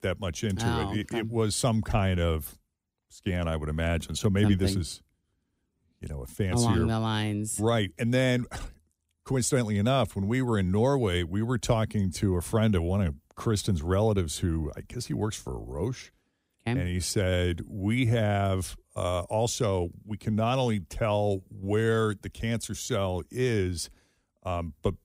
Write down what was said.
that much into oh, it. It, okay. it was some kind of scan, I would imagine. So maybe Something this is, you know, a fancier along the lines, right? And then. Coincidentally enough, when we were in Norway, we were talking to a friend of one of Kristen's relatives who, I guess, he works for Roche, okay. and he said we have uh, also we can not only tell where the cancer cell is, um, but